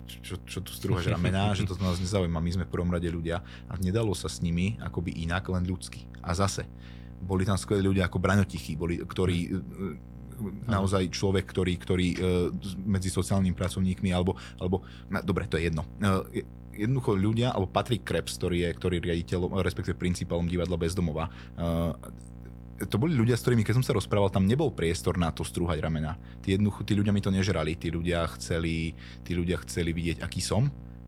čo, čo tu strúha mená, že to, to nás nezaujíma, my sme v prvom rade ľudia. A nedalo sa s nimi akoby inak, len ľudsky. A zase, boli tam skvelí ľudia ako braňotichí, boli, ktorí naozaj človek, ktorý, ktorý, ktorý medzi sociálnymi pracovníkmi, alebo, alebo na, dobre, to je jedno, Jednoducho ľudia, alebo Patrick Krebs, ktorý je ktorý riaditeľom, respektíve principálom divadla bezdomova, to boli ľudia, s ktorými, keď som sa rozprával, tam nebol priestor na to strúhať ramena. Tí, tí ľudia mi to nežrali. Tí ľudia, chceli, tí ľudia chceli vidieť, aký som.